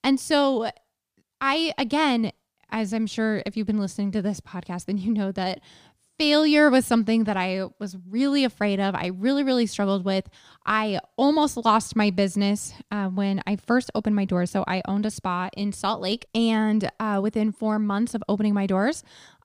And so, I again, as I'm sure if you've been listening to this podcast, then you know that. Failure was something that I was really afraid of. I really, really struggled with. I almost lost my business uh, when I first opened my doors. So I owned a spa in Salt Lake. And uh, within four months of opening my doors,